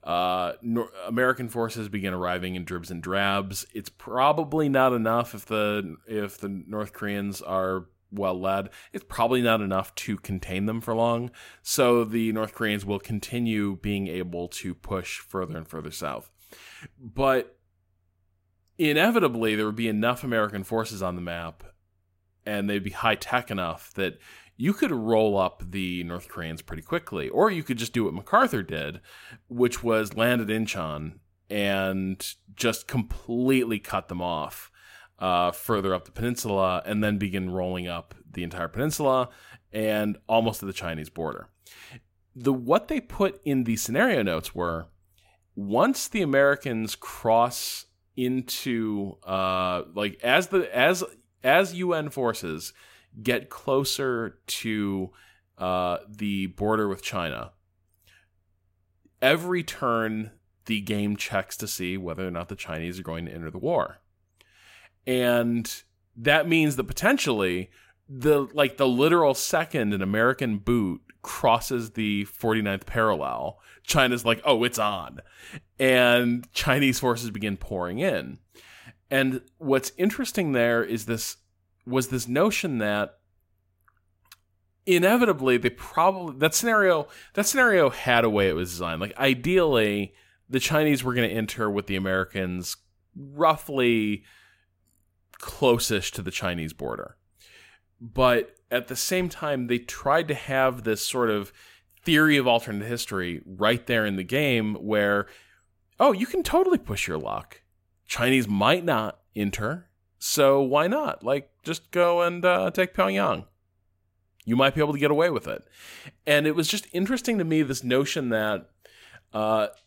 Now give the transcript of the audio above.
nor- American forces begin arriving in dribs and drabs. It's probably not enough if the if the North Koreans are well led. It's probably not enough to contain them for long. So the North Koreans will continue being able to push further and further south. But inevitably, there would be enough American forces on the map, and they'd be high tech enough that. You could roll up the North Koreans pretty quickly, or you could just do what MacArthur did, which was land at Incheon and just completely cut them off uh, further up the peninsula, and then begin rolling up the entire peninsula and almost to the Chinese border. The what they put in the scenario notes were: once the Americans cross into, uh, like, as the as as UN forces get closer to uh, the border with china every turn the game checks to see whether or not the chinese are going to enter the war and that means that potentially the like the literal second an american boot crosses the 49th parallel china's like oh it's on and chinese forces begin pouring in and what's interesting there is this was this notion that inevitably they probably that scenario that scenario had a way it was designed like ideally the chinese were going to enter with the americans roughly closest to the chinese border but at the same time they tried to have this sort of theory of alternate history right there in the game where oh you can totally push your luck chinese might not enter so why not like just go and uh, take pyongyang you might be able to get away with it and it was just interesting to me this notion that uh,